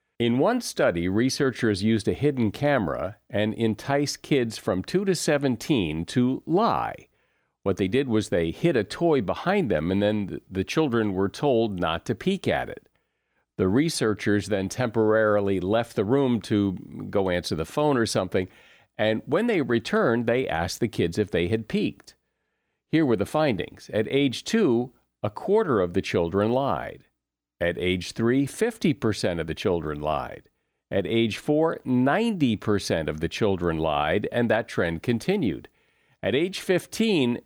In one study, researchers used a hidden camera and enticed kids from 2 to 17 to lie. What they did was they hid a toy behind them, and then the children were told not to peek at it. The researchers then temporarily left the room to go answer the phone or something. And when they returned, they asked the kids if they had peaked. Here were the findings. At age two, a quarter of the children lied. At age three, 50% of the children lied. At age four, 90% of the children lied, and that trend continued. At age 15,